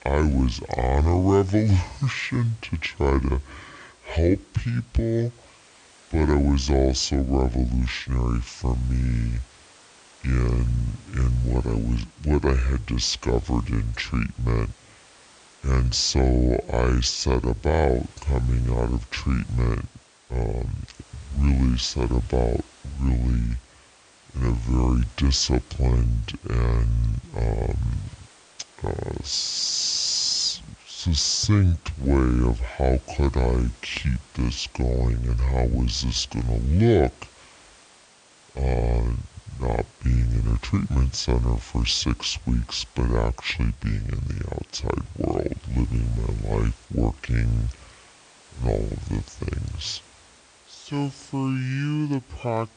I was on a revolution to try to help people, but I was also revolutionary for me in, in what I was what I had discovered in treatment. And so I set about coming out of treatment. Um, really set about really in a very disciplined and um, uh, s- succinct way of how could I keep this going and how is this going to look. Uh, not being in a treatment center for six weeks, but actually being in the outside world, living my life, working, and all of the things. So, for you, the